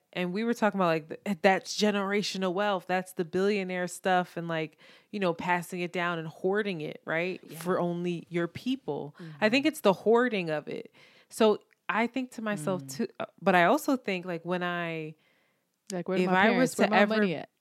and we were talking about like that's generational wealth, that's the billionaire stuff, and like you know, passing it down and hoarding it right yeah. for only your people. Mm-hmm. I think it's the hoarding of it so. I think to myself mm. too, uh, but I also think like when I like where if my I parents was to where my ever, money at.